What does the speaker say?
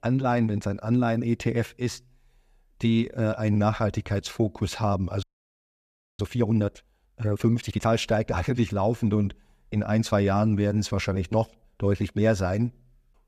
Anleihen, wenn es ein Anleihen-ETF ist, die äh, einen Nachhaltigkeitsfokus haben. Also 450, die Zahl steigt eigentlich laufend und in ein, zwei Jahren werden es wahrscheinlich noch deutlich mehr sein.